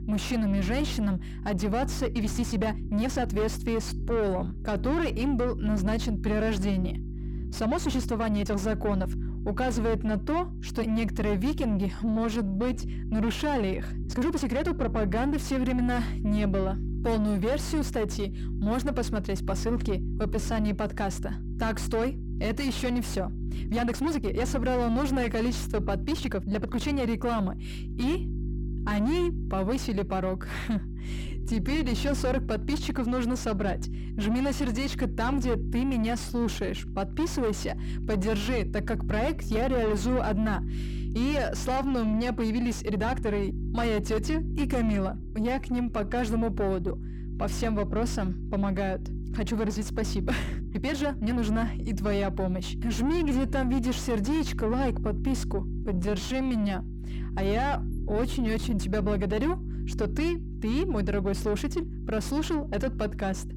мужчинам и женщинам одеваться и вести себя не в соответствии с полом, который им был назначен при рождении. Само существование этих законов указывает на то, что некоторые викинги, может быть, нарушали их. Скажу по секрету, пропаганды в те времена не было. Полную версию статьи можно посмотреть по ссылке в описании подкаста. Так, стой, это еще не все. В Яндекс Музыке я собрала нужное количество подписчиков для подключения рекламы, и они повысили порог. Теперь еще 40 подписчиков нужно собрать. Жми на сердечко там, где ты меня слушаешь. Подписывайся, поддержи, так как проект я реализую одна. И славно, у меня появились редакторы. Моя тетя и Камила. Я к ним по каждому поводу. По всем вопросам помогают. Хочу выразить спасибо. Теперь же мне нужна и твоя помощь. Жми, где там видишь сердечко, лайк, подписку. Поддержи меня. А я очень-очень тебя благодарю, что ты... Ты, мой дорогой слушатель, прослушал этот подкаст.